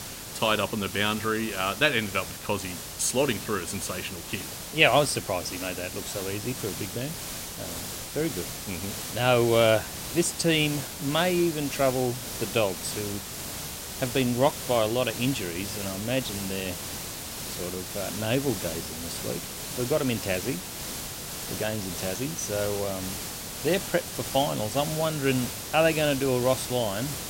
Tied up on the boundary. Uh, that ended up with Cozzy slotting through a sensational kick. Yeah, I was surprised he made that look so easy for a big man. Um, very good. Mm-hmm. Now, uh, this team may even trouble the dogs, who have been rocked by a lot of injuries, and I imagine they're sort of uh, navel gazing this week. We've got them in Tassie, the game's in Tassie. So um, they're prepped for finals. I'm wondering are they going to do a Ross line